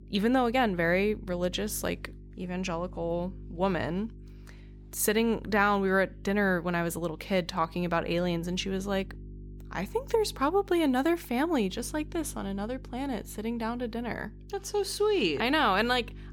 even though again very religious, like evangelical woman sitting down. We were at dinner when I was a little kid talking about aliens, and she was like, I think there's probably another family just like this on another planet sitting down to dinner. That's so sweet. I know. And like,